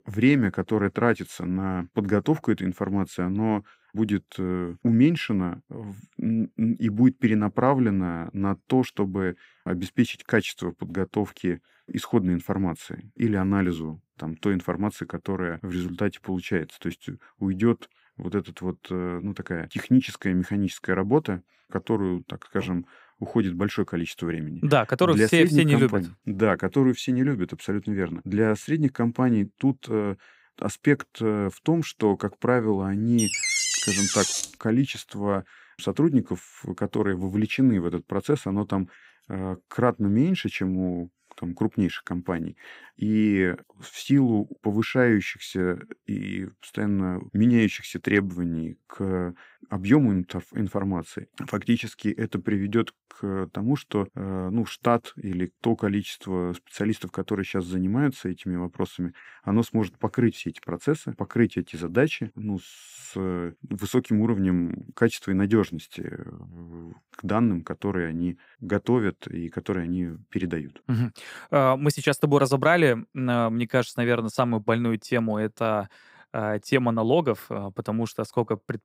время, которое тратится на подготовку этой информации, оно будет уменьшено и будет перенаправлено на то, чтобы обеспечить качество подготовки исходной информации или анализу там, той информации, которая в результате получается. То есть уйдет вот эта вот, ну, такая техническая, механическая работа, которую, так скажем, уходит большое количество времени. Да, которую Для все, все не компаний... любят. Да, которую все не любят, абсолютно верно. Для средних компаний тут э, аспект э, в том, что, как правило, они, скажем так, количество сотрудников, которые вовлечены в этот процесс, оно там э, кратно меньше, чем у там, крупнейших компаний. И в силу повышающихся и постоянно меняющихся требований к объему интерф- информации, фактически это приведет к тому, что э, ну, штат или то количество специалистов, которые сейчас занимаются этими вопросами, оно сможет покрыть все эти процессы, покрыть эти задачи ну, с высоким уровнем качества и надежности к данным, которые они готовят и которые они передают. Uh-huh. Мы сейчас с тобой разобрали, мне кажется, наверное, самую больную тему – это тема налогов, потому что сколько